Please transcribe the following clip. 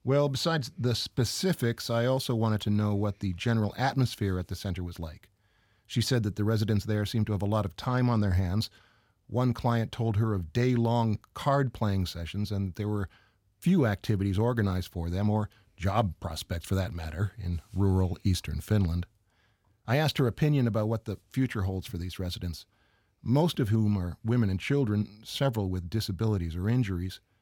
Well, besides the specifics, I also wanted to know what the general atmosphere at the center was like. She said that the residents there seemed to have a lot of time on their hands. One client told her of day-long card-playing sessions and that there were few activities organized for them, or job prospects for that matter, in rural eastern Finland. I asked her opinion about what the future holds for these residents, most of whom are women and children, several with disabilities or injuries.